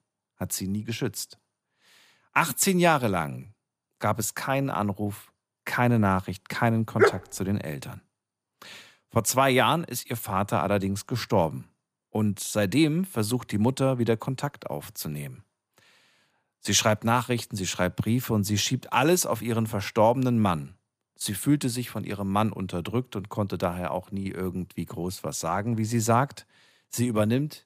Hat sie nie geschützt. 18 Jahre lang gab es keinen Anruf, keine Nachricht, keinen Kontakt zu den Eltern. Vor zwei Jahren ist ihr Vater allerdings gestorben. Und seitdem versucht die Mutter wieder Kontakt aufzunehmen. Sie schreibt Nachrichten, sie schreibt Briefe und sie schiebt alles auf ihren verstorbenen Mann. Sie fühlte sich von ihrem Mann unterdrückt und konnte daher auch nie irgendwie groß was sagen. Wie sie sagt, sie übernimmt